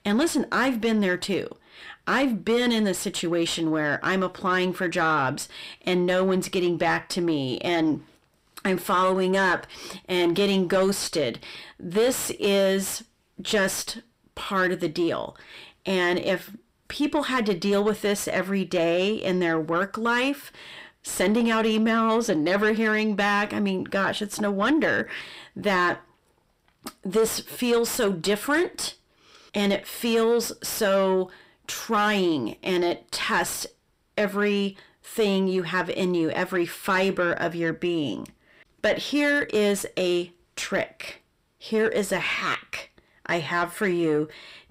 and listen, I've been there too. I've been in the situation where I'm applying for jobs and no one's getting back to me and I'm following up and getting ghosted. This is just part of the deal. And if people had to deal with this every day in their work life, Sending out emails and never hearing back. I mean, gosh, it's no wonder that this feels so different and it feels so trying and it tests everything you have in you, every fiber of your being. But here is a trick, here is a hack I have for you